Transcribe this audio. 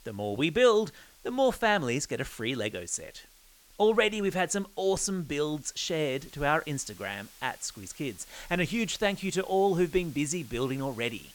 the more we build the more families get a free lego set already we've had some awesome builds shared to our instagram at squeeze kids and a huge thank you to all who've been busy building already